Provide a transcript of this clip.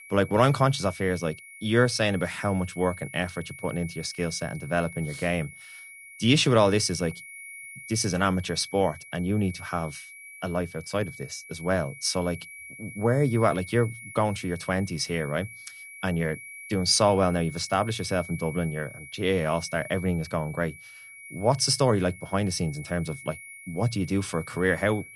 But like what I'm conscious of here is like you're saying about how much work and effort you're putting into your skill set and developing your game. The issue with all this is like this is an amateur sport and you need to have a life outside of this as well. So like where are you at? Like you're going through your twenties here, right? And you're doing so well now. You've established yourself in Dublin, you're a GAA All-Star, everything is going great. What's the story like behind the scenes in terms of like, what do you do for a career? How